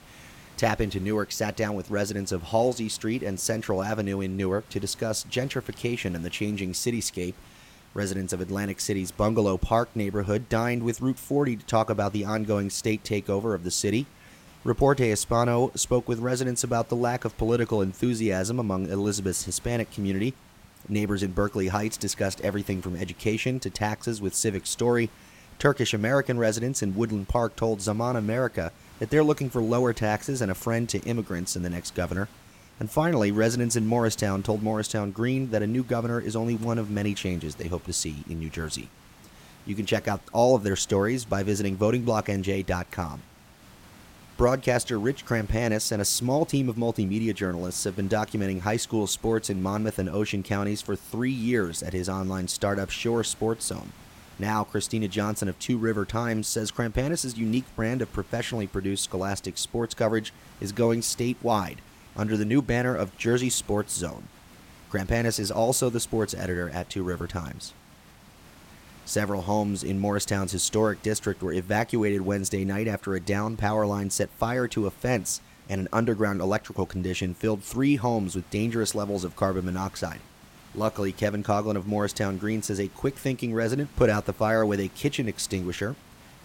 Tap into Newark sat down with residents of Halsey Street and Central Avenue in Newark to discuss gentrification and the changing cityscape. Residents of Atlantic City's Bungalow Park neighborhood dined with Route 40 to talk about the ongoing state takeover of the city. Reporte Hispano spoke with residents about the lack of political enthusiasm among Elizabeth's Hispanic community. Neighbors in Berkeley Heights discussed everything from education to taxes with Civic Story. Turkish American residents in Woodland Park told Zaman America that they're looking for lower taxes and a friend to immigrants in the next governor. And finally, residents in Morristown told Morristown Green that a new governor is only one of many changes they hope to see in New Jersey. You can check out all of their stories by visiting votingblocknj.com. Broadcaster Rich Krampanis and a small team of multimedia journalists have been documenting high school sports in Monmouth and Ocean counties for three years at his online startup Shore Sports Zone. Now, Christina Johnson of Two River Times says Krampanis' unique brand of professionally produced scholastic sports coverage is going statewide under the new banner of Jersey Sports Zone. Krampanis is also the sports editor at Two River Times. Several homes in Morristown's historic district were evacuated Wednesday night after a downed power line set fire to a fence and an underground electrical condition filled 3 homes with dangerous levels of carbon monoxide. Luckily, Kevin Coglin of Morristown Green says a quick-thinking resident put out the fire with a kitchen extinguisher.